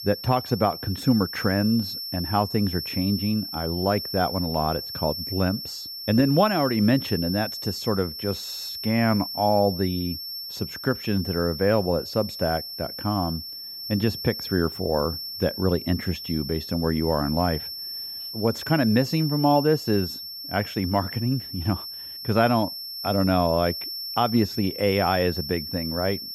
that talks about consumer trends and how things are changing. I like that one a lot. It's called Glimpse. And then one I already mentioned, and that's to sort of just scan all the subscriptions that are available at Substack.com and just pick three or four that really interest you based on where you are in life what's kind of missing from all this is actually marketing you know because i don't i don't know like obviously ai is a big thing right